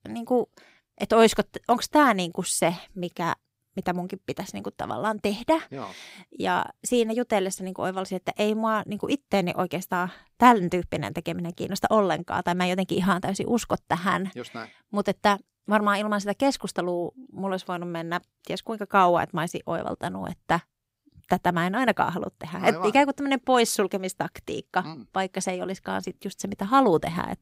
että onko tämä se, mikä, mitä munkin pitäisi niinku tavallaan tehdä. Joo. Ja siinä jutellessa niinku oivalsin, että ei mua niinku itteeni oikeastaan tällainen tyyppinen tekeminen kiinnosta ollenkaan. Tai mä en jotenkin ihan täysin usko tähän. Mutta varmaan ilman sitä keskustelua mulla olisi voinut mennä ties kuinka kauan, että mä oivaltanut, että Tätä mä en ainakaan halua tehdä. Et ikään kuin tämmöinen poissulkemistaktiikka, mm. vaikka se ei olisikaan sit just se, mitä haluaa tehdä.